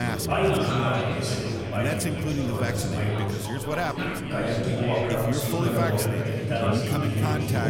that's coming your way. And that's including the vaccinated, because here's what happens. If you're fully vaccinated and you come in